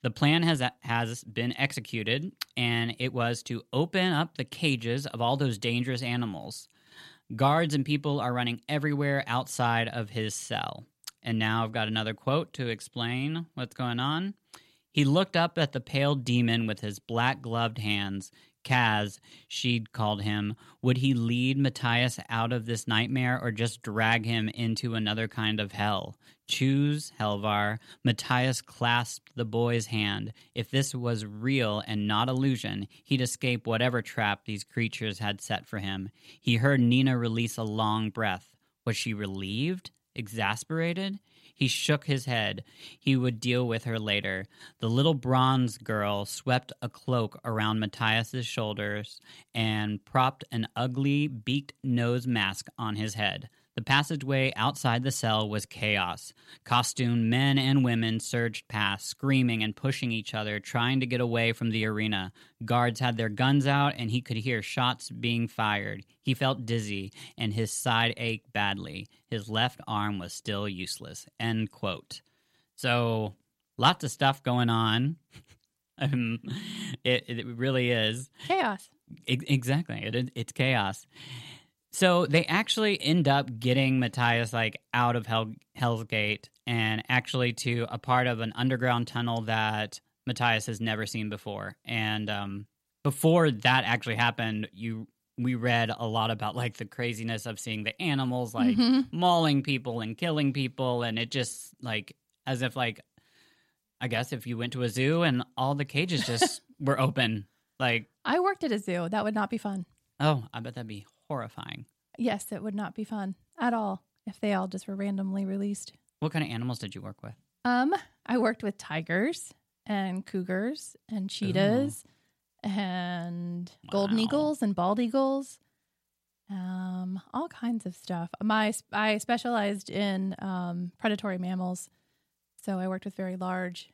The plan has has been executed and it was to open up the cages of all those dangerous animals. Guards and people are running everywhere outside of his cell. And now I've got another quote to explain what's going on. He looked up at the pale demon with his black gloved hands Kaz, she'd called him. Would he lead Matthias out of this nightmare or just drag him into another kind of hell? Choose, Helvar. Matthias clasped the boy's hand. If this was real and not illusion, he'd escape whatever trap these creatures had set for him. He heard Nina release a long breath. Was she relieved? exasperated he shook his head he would deal with her later the little bronze girl swept a cloak around matthias's shoulders and propped an ugly beaked nose mask on his head the passageway outside the cell was chaos. Costumed men and women surged past, screaming and pushing each other, trying to get away from the arena. Guards had their guns out, and he could hear shots being fired. He felt dizzy, and his side ached badly. His left arm was still useless. End quote. So, lots of stuff going on. it, it really is chaos. It, exactly, it, it's chaos. So they actually end up getting Matthias like out of Hel- Hell's Gate and actually to a part of an underground tunnel that Matthias has never seen before. And um, before that actually happened, you we read a lot about like the craziness of seeing the animals like mm-hmm. mauling people and killing people, and it just like as if like I guess if you went to a zoo and all the cages just were open, like I worked at a zoo. That would not be fun. Oh, I bet that'd be horrifying yes it would not be fun at all if they all just were randomly released what kind of animals did you work with um I worked with tigers and cougars and cheetahs Ooh. and wow. golden eagles and bald eagles um all kinds of stuff my I specialized in um, predatory mammals so I worked with very large